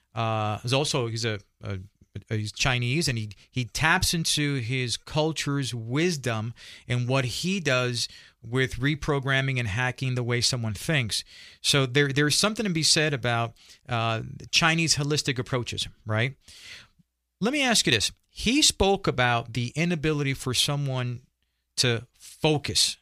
is also he's a, a, a he's Chinese, and he he taps into his culture's wisdom and what he does with reprogramming and hacking the way someone thinks. So there, there's something to be said about uh, Chinese holistic approaches, right? Let me ask you this. He spoke about the inability for someone to focus